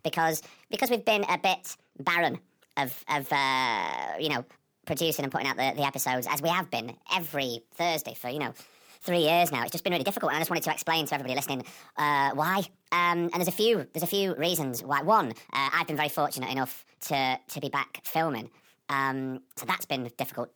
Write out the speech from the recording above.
because because we've been a bit barren of of uh, you know producing and putting out the the episodes as we have been every Thursday for you know three years now. It's just been really difficult, and I just wanted to explain to everybody listening uh, why. Um, and there's a few there's a few reasons why. One, uh, I've been very fortunate enough to To be back filming, um, so that's been difficult,